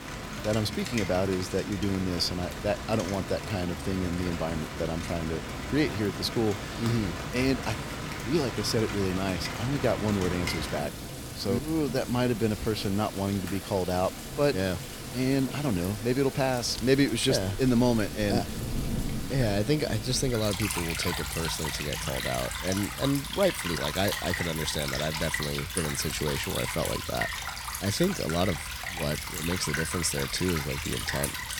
that I'm speaking about is that you're doing this and I, that I don't want that kind of thing in the environment that I'm trying to create here at the school. Mm-hmm. And I, th- Feel like I said it really nice. I only got one word answers back, so ooh, that might have been a person not wanting to be called out. But yeah, man, I don't know. Maybe it'll pass. Maybe it was just yeah. in the moment. And uh, yeah, I think I just think a lot of people will take it personally to get called out, and and rightfully. Like I I can understand that. I've definitely been in a situation where I felt like that. I think a lot of what what makes the difference there too is like the intent.